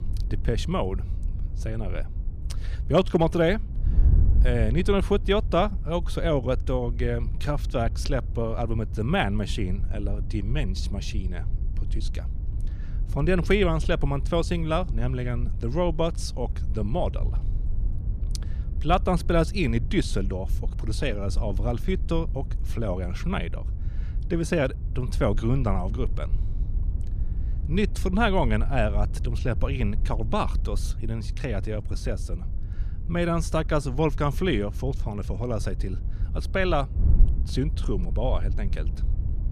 Depeche Mode senare. Vi återkommer till det. 1978 är också året då Kraftwerk släpper albumet The Man Machine, eller Die Maschine på tyska. Från den skivan släpper man två singlar, nämligen The Robots och The Model. Plattan spelas in i Düsseldorf och produceras av Ralf Hütter och Florian Schneider, det vill säga de två grundarna av gruppen. Nytt för den här gången är att de släpper in Karl Bartos i den kreativa processen medan stackars Wolfgang Flyer fortfarande får hålla sig till att spela synttrummor bara helt enkelt.